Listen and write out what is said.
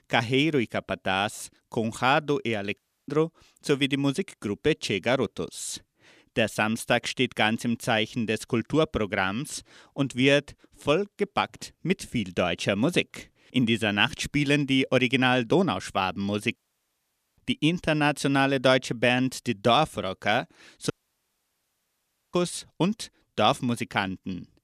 Cajero i Capataz, Conjado e Alexandro sowie die Musikgruppe Che Garotos der samstag steht ganz im zeichen des kulturprogramms und wird vollgepackt mit viel deutscher musik in dieser nacht spielen die original donauschwaben musikanten die internationale deutsche band die dorfrocker sowie canecus und dorfmusikanten